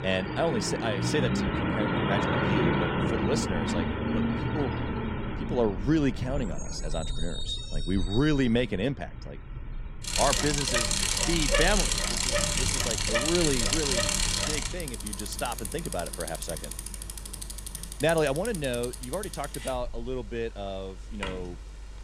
and I only say I say that to congratulate you, but for the listeners, like, look, people, people are really counting on us as entrepreneurs. Like, we really make an impact. Like, our businesses feed families. This is this is like a really really big thing. If you just stop and think about it for a half second, Natalie, I want to know. You've already talked about a little bit of you know,